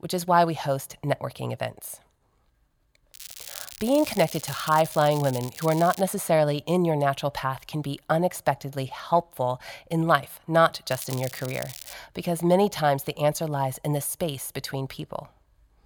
which is why we host networking events. Being connected to high flying women who are not necessarily in your natural path can be unexpectedly helpful in life, not just in your career, because many times the answer lies in the space between people.